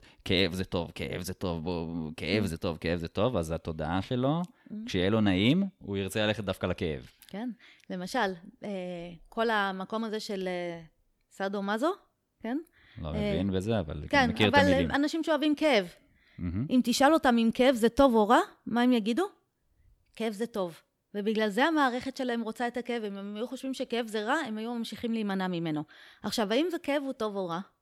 כאב זה טוב, כאב mm. זה טוב, כאב זה טוב, כאב זה טוב, אז התודעה שלו, mm. כשיהיה לו נעים, הוא ירצה ללכת דווקא לכאב. כן, למשל, כל המקום הזה של סאדו-מזו, כן? לא מבין בזה, אבל אני כן, מכיר אבל את המילים. כן, אבל אנשים שאוהבים כאב. Mm-hmm. אם תשאל אותם אם כאב זה טוב או רע, מה הם יגידו? כאב זה טוב. ובגלל זה המערכת שלהם רוצה את הכאב. אם הם היו חושבים שכאב זה רע, הם היו ממשיכים להימנע ממנו. עכשיו, האם זה כאב הוא טוב או רע?